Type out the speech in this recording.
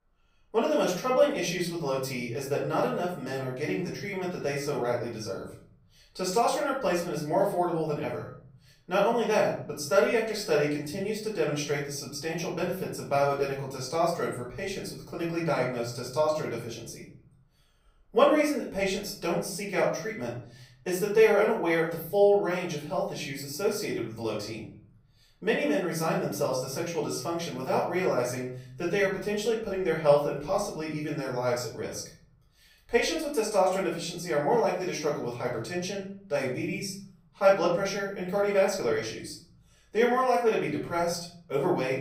One of the most troubling issues with low T is that not enough men are getting the treatment that they so rightly deserve. Testosterone replacement is more affordable than ever. Not only that, but study after study continues to demonstrate the substantial benefits of bioidentical testosterone for patients with clinically diagnosed testosterone deficiency. One reason that patients don't seek out treatment is that they are unaware of the full range of health issues associated with low T. Many men resign themselves to sexual dysfunction without realizing that they are potentially putting their health and possibly even their lives at risk. Patients with testosterone deficiency are more likely to struggle with hypertension, diabetes, high blood pressure, and cardiovascular issues. They are more likely to be depressed, overweight,